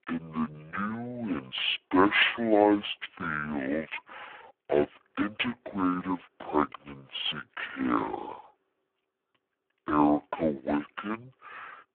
in the new and specialized field of integrative pregnancy care. Erica Wicken